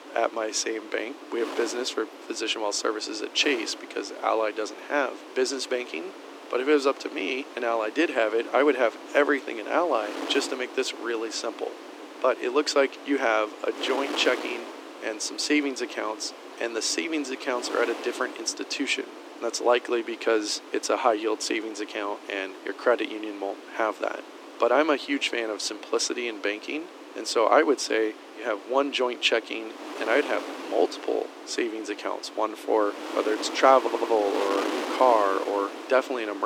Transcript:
at my same bank. We have business for Physician Well Services at Chase because Ally doesn't have business banking. But if it was up to me and Ally did have it, I would have everything in Ally just to make this really simple. But it looks like you have a joint checking and some savings accounts, and the savings accounts are at a different institution. And that's likely because it's a high yield savings account and your credit union won't have that. But I'm a huge fan of simplicity in banking and so i would say you have one joint checking and i'd have multiple savings accounts one for whether it's travel or a new car or definitely an